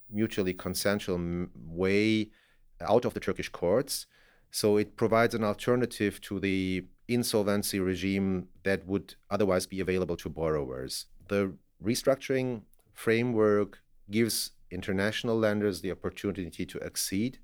mutually consensual m- way out of the Turkish courts. So it provides an alternative to the insolvency regime that would otherwise be available to borrowers. The restructuring Framework gives international lenders the opportunity to exceed,